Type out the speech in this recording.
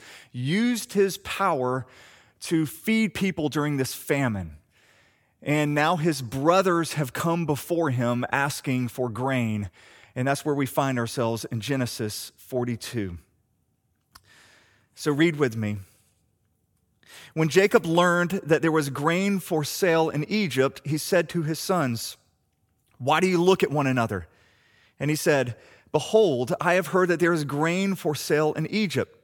used his power to feed people during this famine. And now his brothers have come before him asking for grain. And that's where we find ourselves in Genesis 42. So read with me. When Jacob learned that there was grain for sale in Egypt, he said to his sons, Why do you look at one another? And he said, Behold, I have heard that there is grain for sale in Egypt.